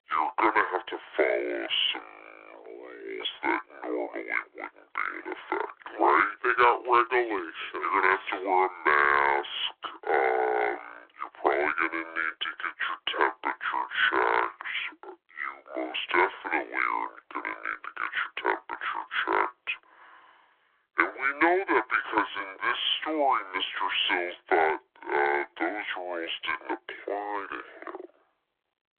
you're going to have to follow some rules that normally wouldn't be in effect, right? They got regulations. You're going to have to wear a mask. Um, you're probably going to need to get your temperature checked. You most definitely are going to need to get your temperature checked. And we know that because in this story, Mr. Sills thought uh, those rules didn't apply to him.